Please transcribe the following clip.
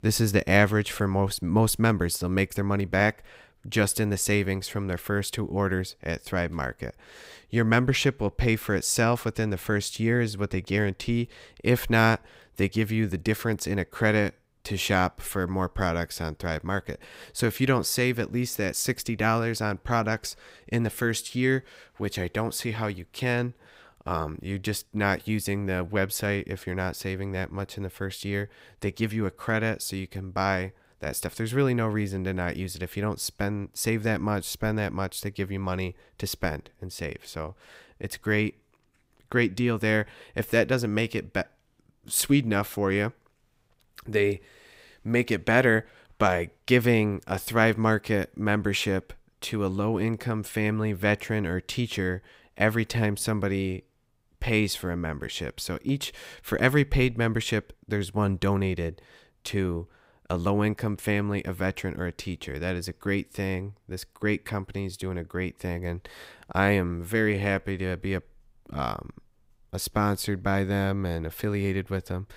this is the average for most most members they'll make their money back just in the savings from their first two orders at thrive market your membership will pay for itself within the first year is what they guarantee if not they give you the difference in a credit to shop for more products on thrive market so if you don't save at least that $60 on products in the first year which i don't see how you can um, you're just not using the website if you're not saving that much in the first year. They give you a credit so you can buy that stuff. There's really no reason to not use it if you don't spend save that much. Spend that much. They give you money to spend and save. So, it's great, great deal there. If that doesn't make it be- sweet enough for you, they make it better by giving a Thrive Market membership to a low-income family, veteran, or teacher every time somebody. Pays for a membership, so each for every paid membership, there's one donated to a low-income family, a veteran, or a teacher. That is a great thing. This great company is doing a great thing, and I am very happy to be a um, a sponsored by them and affiliated with them.